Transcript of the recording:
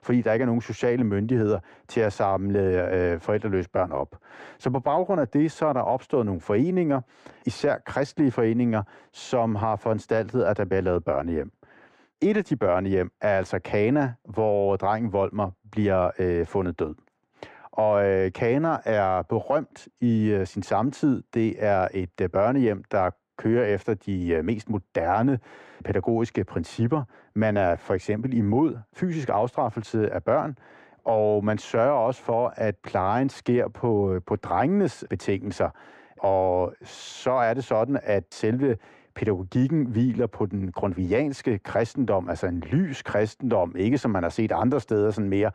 fordi der ikke er nogen sociale myndigheder til at samle forældreløse børn op. Så på baggrund af det så er der opstået nogle foreninger, især kristelige foreninger, som har foranstaltet at der bliver lavet børnehjem. Et af de børnehjem er altså Kana, hvor drengen Volmer bliver fundet død. Og Kaner er berømt i sin samtid. Det er et børnehjem, der kører efter de mest moderne pædagogiske principper. Man er for eksempel imod fysisk afstraffelse af børn, og man sørger også for, at plejen sker på, på drengenes betingelser. Og så er det sådan, at selve pædagogikken hviler på den kronvianske kristendom, altså en lys kristendom, ikke som man har set andre steder sådan mere